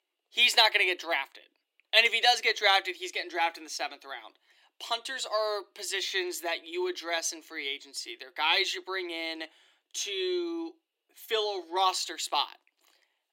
he's not going to get drafted. And if he does get drafted, he's getting drafted in the seventh round. Punters are positions that you address in free agency; they're guys you bring in to fill a roster spot.